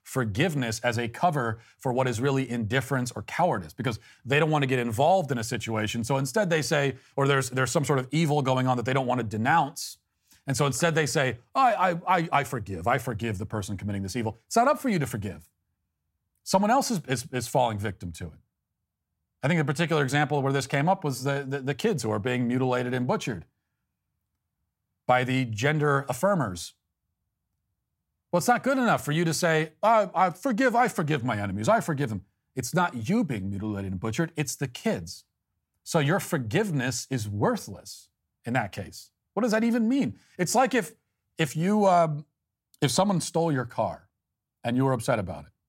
forgiveness as a cover for what is really indifference or cowardice because they don't want to get involved in a situation. So instead, they say, or there's there's some sort of evil going on that they don't want to denounce, and so instead they say, I I, I forgive, I forgive the person committing this evil. It's not up for you to forgive. Someone else is, is, is falling victim to it. I think a particular example where this came up was the the, the kids who are being mutilated and butchered by the gender affirmers well it's not good enough for you to say oh, i forgive i forgive my enemies i forgive them it's not you being mutilated and butchered it's the kids so your forgiveness is worthless in that case what does that even mean it's like if if you um, if someone stole your car and you were upset about it